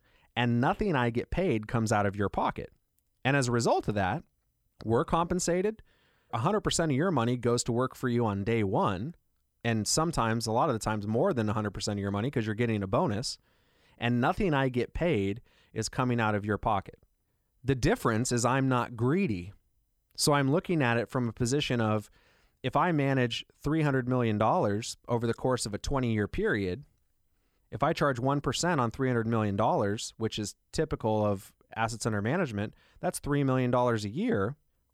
And nothing I get paid comes out of your pocket. And as a result of that, we're compensated. 100% of your money goes to work for you on day one. And sometimes, a lot of the times, more than 100% of your money because you're getting a bonus. And nothing I get paid is coming out of your pocket. The difference is I'm not greedy. So I'm looking at it from a position of, if I manage $300 million over the course of a 20 year period, if I charge 1% on $300 million, which is typical of assets under management, that's $3 million a year,